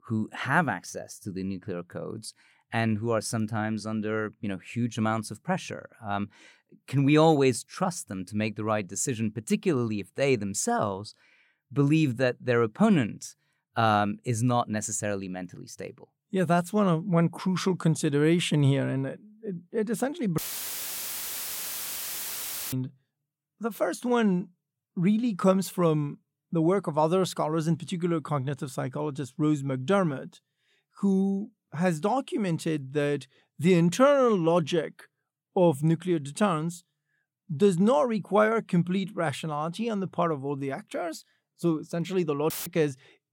who have access to the nuclear codes and who are sometimes under you know huge amounts of pressure? Um, can we always trust them to make the right decision, particularly if they themselves believe that their opponent um, is not necessarily mentally stable? Yeah, that's one uh, one crucial consideration here, and it, it essentially brings mind. The first one. Really comes from the work of other scholars, in particular cognitive psychologist Rose McDermott, who has documented that the internal logic of nuclear deterrence does not require complete rationality on the part of all the actors. So essentially, the logic is